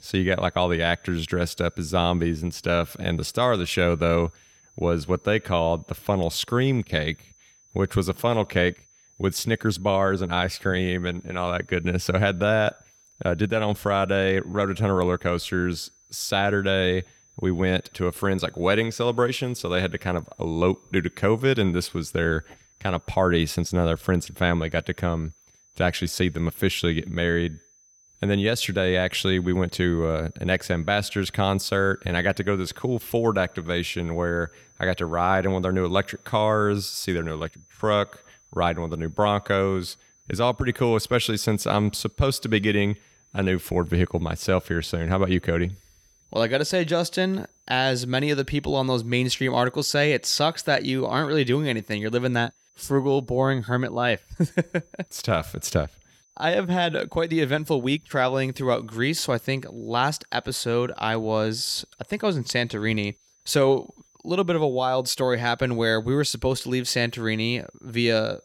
so you got like all the actors dressed up as zombies and stuff. And the star of the show though was what they called the Funnel Scream Cake, which was a funnel cake. With Snickers bars and ice cream and, and all that goodness. So, I had that, uh, did that on Friday, rode a ton of roller coasters. Saturday, we went to a friend's like wedding celebration. So, they had to kind of elope due to COVID. And this was their kind of party since none of their friends and family got to come to actually see them officially get married. And then yesterday, actually, we went to uh, an ex ambassadors concert and I got to go to this cool Ford activation where I got to ride in one of their new electric cars, see their new electric truck. Riding one of the new Broncos is all pretty cool, especially since I'm supposed to be getting a new Ford vehicle myself here soon. How about you, Cody? Well, I gotta say, Justin, as many of the people on those mainstream articles say, it sucks that you aren't really doing anything. You're living that frugal, boring, hermit life. it's tough. It's tough. I have had quite the eventful week traveling throughout Greece. So I think last episode I was, I think I was in Santorini. So a little bit of a wild story happened where we were supposed to leave Santorini via